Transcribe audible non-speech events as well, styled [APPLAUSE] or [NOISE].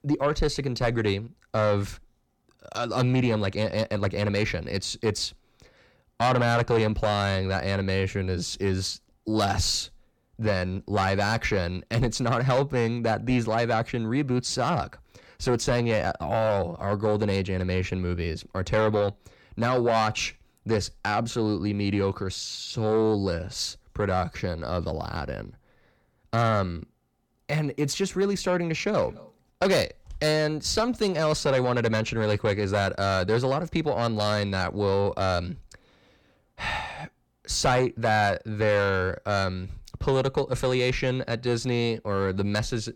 the artistic integrity of a, a medium like a, a, like animation it's it's automatically implying that animation is is less than live action, and it's not helping that these live action reboots suck. So it's saying, yeah, all oh, our golden age animation movies are terrible. Now watch this absolutely mediocre, soulless production of Aladdin. Um, and it's just really starting to show. Okay. And something else that I wanted to mention really quick is that uh, there's a lot of people online that will um, [SIGHS] cite that their. Um, Political affiliation at Disney or the